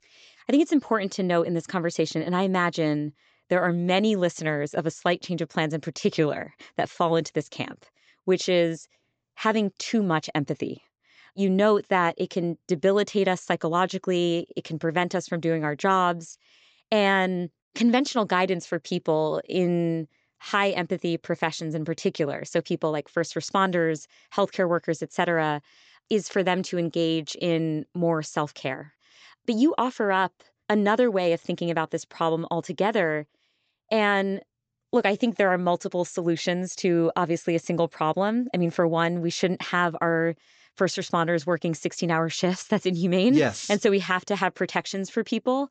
I think it's important to note in this conversation, and I imagine there are many listeners of a slight change of plans in particular that fall into this camp, which is having too much empathy. You note that it can debilitate us psychologically, it can prevent us from doing our jobs, and conventional guidance for people in high empathy professions in particular, so people like first responders, healthcare workers, et cetera. Is for them to engage in more self care. But you offer up another way of thinking about this problem altogether. And look, I think there are multiple solutions to obviously a single problem. I mean, for one, we shouldn't have our first responders working 16 hour shifts. That's inhumane. Yes. And so we have to have protections for people.